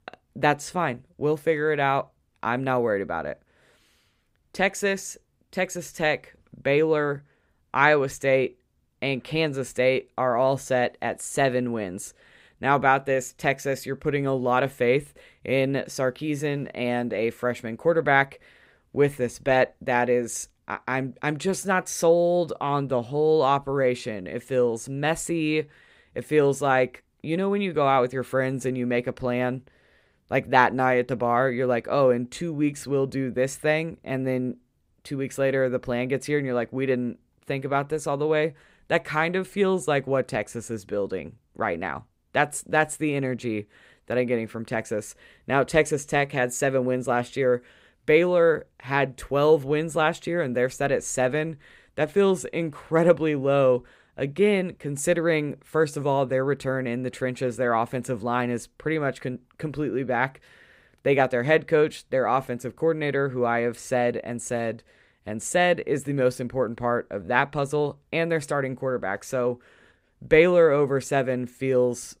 That's fine. We'll figure it out. I'm not worried about it. Texas, Texas Tech, Baylor, Iowa State, and Kansas State are all set at 7 wins. Now about this Texas, you're putting a lot of faith in Sarkisian and a freshman quarterback with this bet that is I- I'm I'm just not sold on the whole operation. It feels messy. It feels like you know when you go out with your friends and you make a plan like that night at the bar, you're like, "Oh, in 2 weeks we'll do this thing." And then 2 weeks later the plan gets here and you're like, "We didn't think about this all the way." that kind of feels like what Texas is building right now. That's that's the energy that I'm getting from Texas. Now Texas Tech had 7 wins last year. Baylor had 12 wins last year and they're set at 7. That feels incredibly low again considering first of all their return in the trenches, their offensive line is pretty much con- completely back. They got their head coach, their offensive coordinator who I have said and said and said is the most important part of that puzzle and their starting quarterback. So Baylor over seven feels